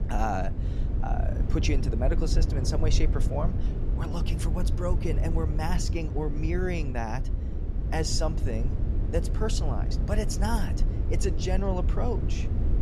uh, put you into the medical system in some way, shape, or form. We're looking for what's broken and we're masking or mirroring that as something that's personalized, but it's not, it's a general approach.